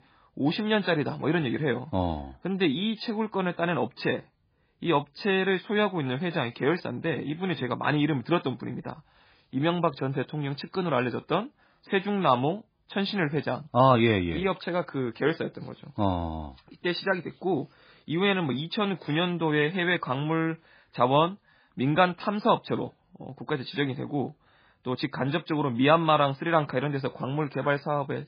음. 50년짜리다 뭐 이런 얘기를 해요. 어. 근데 이 채굴권을 따낸 업체, 이 업체를 소유하고 있는 회장이 계열사인데 이 분이 제가 많이 이름 을 들었던 분입니다. 이명박 전 대통령 측근으로 알려졌던 세중나무. 천신을 회장. 아, 예, 예. 이 업체가 그 계열사였던 거죠. 어. 이때 시작이 됐고 이후에는 뭐 2009년도에 해외 광물 자원 민간 탐사업체로 국가에서 지정이 되고 또 직간접적으로 미얀마랑 스리랑카 이런 데서 광물 개발 사업에